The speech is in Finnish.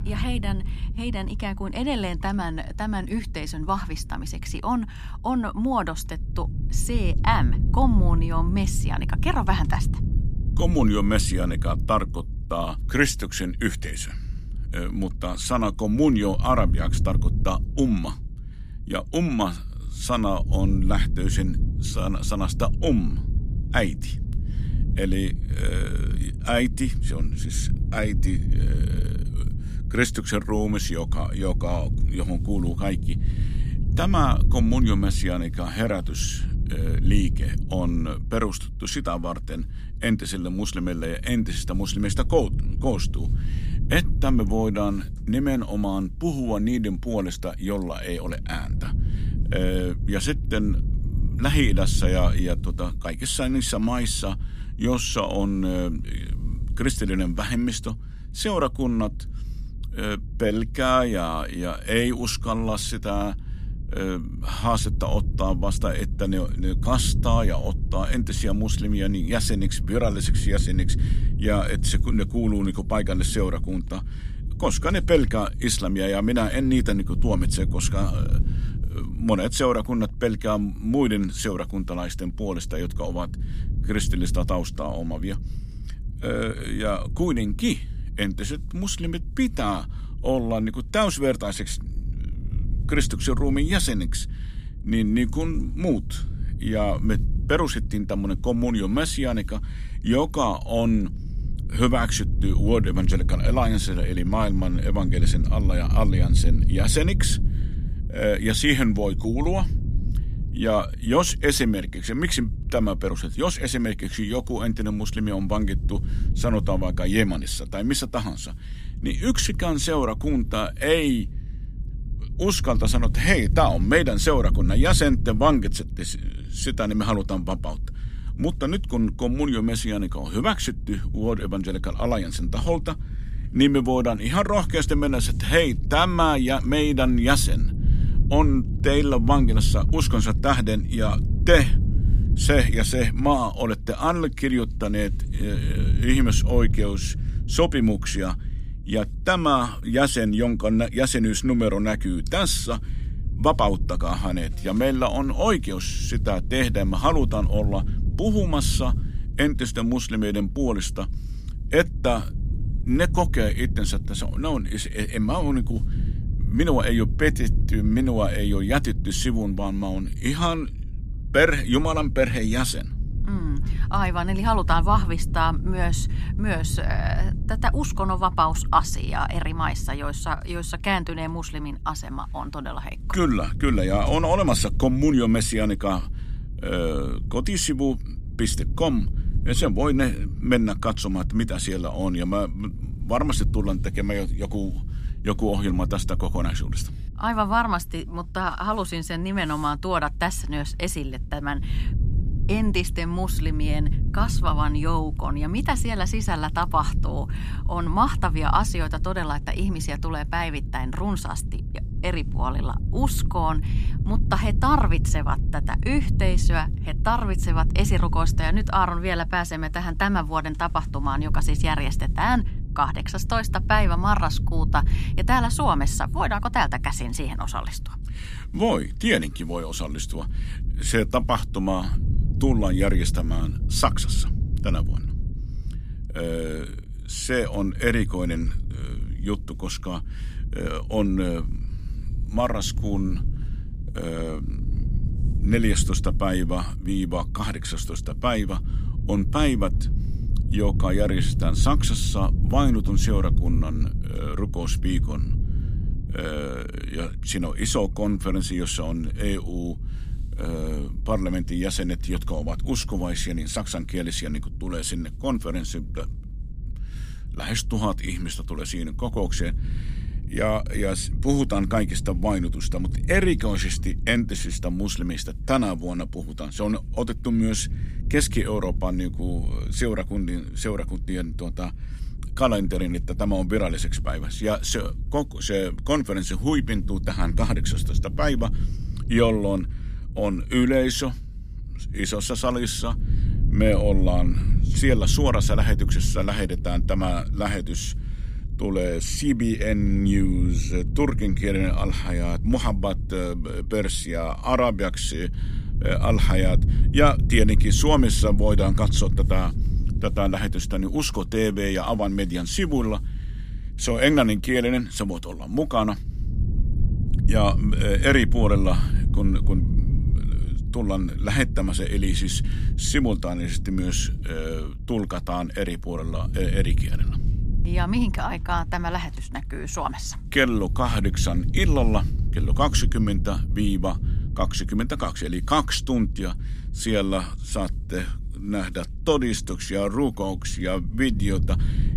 ja heidän, heidän ikään kuin edelleen tämän, tämän yhteisön vahvistamiseksi on, on muodostettu CM, kommunio messianica. Kerro vähän tästä. Kommunio messianica tarkoittaa Kristuksen yhteisö. Mutta sana kommunio arabiaksi tarkoittaa umma, ja umma-sana on lähtöisin sanasta um äiti. Eli äiti, se on siis äiti, äh, kristuksen ruumis, joka, joka, johon kuuluu kaikki. Tämä kommunio messianika herätysliike äh, on perustuttu sitä varten entisille muslimille ja entisistä muslimista ko- koostuu – että me voidaan nimenomaan puhua niiden puolesta, jolla ei ole ääntä. Ja sitten lähi ja, ja kaikissa niissä maissa, jossa on kristillinen vähemmistö, seurakunnat pelkää ja ei uskalla sitä – haastetta ottaa vasta, että ne, ne kastaa ja ottaa entisiä muslimia niin jäseniksi, viralliseksi jäseniksi, ja että se, ne kuuluu niin paikalle seurakunta, Koska ne pelkää islamia, ja minä en niitä niin tuomitse, koska monet seurakunnat pelkää muiden seurakuntalaisten puolesta, jotka ovat – kristillistä taustaa omavia. Ja kuitenkin entiset muslimit pitää olla niin täysvertaiseksi – Kristuksen ruumiin jäseniksi, niin, niin kuin muut. Ja me perustettiin tämmöinen kommunio messianika, joka on hyväksytty World Evangelical Alliance, eli maailman evangelisen alla ja alliansen jäseniksi, ja siihen voi kuulua. Ja jos esimerkiksi, ja miksi tämä peruset, jos esimerkiksi joku entinen muslimi on vangittu sanotaan vaikka Jemanissa tai missä tahansa, niin yksikään seurakunta ei uskalta sanoa, että hei, tämä on meidän seurakunnan jäsen, te vangitsette sitä, niin me halutaan vapautta. Mutta nyt kun kommunio Messianika on hyväksytty World Evangelical Alliancen taholta, niin me voidaan ihan rohkeasti mennä, että hei, tämä ja meidän jäsen on teillä vankilassa uskonsa tähden ja te, se ja se maa, olette allekirjoittaneet ihmisoikeussopimuksia – ja tämä jäsen, jonka jäsenyysnumero näkyy tässä, vapauttakaa hänet. Ja meillä on oikeus sitä tehdä. Mä halutan olla puhumassa entisten muslimeiden puolesta, että ne kokee ittensä tässä. On, on, niin minua ei ole petetty, minua ei ole jätetty sivun vaan mä oon ihan perhe, Jumalan perheen jäsen. Mm, aivan, eli halutaan vahvistaa myös, myös äh, tätä uskonnonvapausasiaa eri maissa, joissa, joissa, kääntyneen muslimin asema on todella heikko. Kyllä, kyllä. Ja on olemassa kommunio messianika äh, kotisivu.com. Ja sen voi ne mennä katsomaan, että mitä siellä on. Ja mä varmasti tullaan tekemään joku, joku ohjelma tästä kokonaisuudesta. Aivan varmasti, mutta halusin sen nimenomaan tuoda tässä myös esille tämän entisten muslimien kasvavan joukon ja mitä siellä sisällä tapahtuu. On mahtavia asioita todella, että ihmisiä tulee päivittäin runsaasti ja eri puolilla uskoon, mutta he tarvitsevat tätä yhteisöä, he tarvitsevat esirukoista. Ja nyt Aaron, vielä pääsemme tähän tämän vuoden tapahtumaan, joka siis järjestetään 18. päivä marraskuuta ja täällä Suomessa. Voidaanko täältä käsin siihen osallistua? Voi, tietenkin voi osallistua. Se tapahtuma, tullaan järjestämään Saksassa tänä vuonna. Se on erikoinen juttu, koska on marraskuun 14. päivä viiva 18. päivä on päivät, joka järjestetään Saksassa vainutun seurakunnan rukousviikon. Ja siinä on iso konferenssi, jossa on EU, parlamentin jäsenet, jotka ovat uskovaisia, niin saksankielisiä niin kuin tulee sinne konferenssiin. Lähes tuhat ihmistä tulee siinä kokoukseen ja, ja puhutaan kaikista vainutusta, mutta erikoisesti entisistä muslimista tänä vuonna puhutaan. Se on otettu myös Keski-Euroopan niin kuin seurakuntien tuota, kalenterin, että tämä on viralliseksi päivässä ja se, se konferenssi huipintuu tähän 18. päivä, jolloin – on yleisö, isossa salissa. Me ollaan siellä suorassa lähetyksessä. Lähetetään tämä lähetys. Tulee CBN News, Turkin kielinen alhaajat, Muhabbat, Persia, Arabiaksi alhaajat. Ja tietenkin Suomessa voidaan katsoa tätä, tätä lähetystä niin Usko TV ja Avan median sivuilla. Se on englanninkielinen, sä voit olla mukana. Ja eri puolella, kun. kun tullaan lähettämässä, eli siis simultaanisesti myös ö, tulkataan eri puolella ö, eri kielellä. Ja mihinkä aikaan tämä lähetys näkyy Suomessa? Kello kahdeksan illalla, kello 20-22, eli kaksi tuntia siellä saatte nähdä todistuksia, rukouksia, videota